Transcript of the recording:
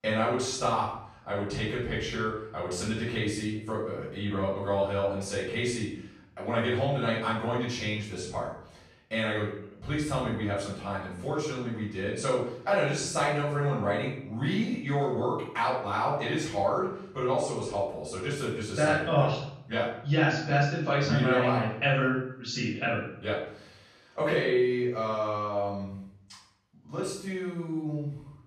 and I would stop. I would take a picture. I would send it to Casey from uh, Ebro at McGraw Hill and say, "Casey, when I get home tonight, I'm going to change this part." And I go. Please tell me we have some time. And fortunately we did. So I don't know, just a side note for anyone writing. Read your work out loud. It is hard, but it also is helpful. So just a just a that, side note. Yeah. Yes. Best advice read on writing I've ever received, ever. Yeah. Okay. Um, let's do